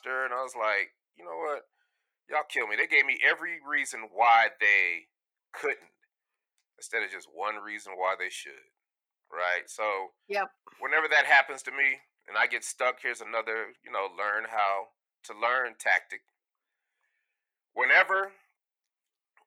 And I was like, you know what, y'all kill me. They gave me every reason why they. Couldn't instead of just one reason why they should. Right? So yeah. whenever that happens to me and I get stuck, here's another, you know, learn how to learn tactic. Whenever